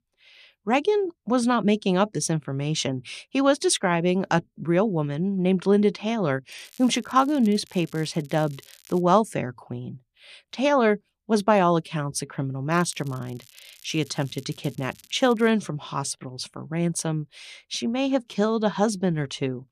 Reagan was not making up this information. He was describing a real woman named Linda Taylor, whom Chicago newspapers had dubbed the welfare queen. Taylor was, by all accounts, a criminal mastermind. She attempted to kidnap children from hospitals for ransom. She may have killed a husband or two.